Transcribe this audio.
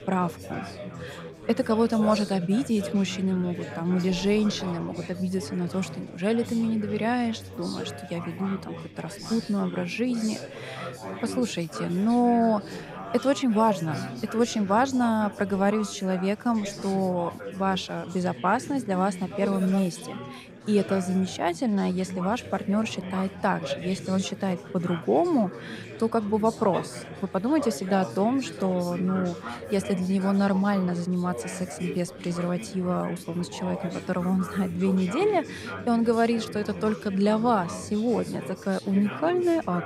это кого-то может обидеть, мужчины могут там, или женщины могут обидеться на то, что неужели ты мне не доверяешь, думаешь, что я веду там какой-то распутный образ жизни. Послушайте, но это очень важно. Это очень важно проговорить с человеком, что ваша безопасность для вас на первом месте. И это замечательно, если ваш партнер считает так же. Если он считает по-другому, то как бы вопрос. Вы подумайте всегда о том, что ну, если для него нормально заниматься сексом без презерватива, условно с человеком, которого он знает две недели, и он говорит, что это только для вас сегодня такая уникальная